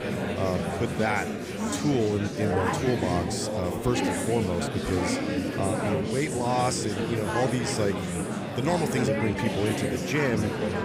um, put that. Tool in in their toolbox uh, first and foremost because um, you know weight loss and you know all these like the normal things that bring people into the gym.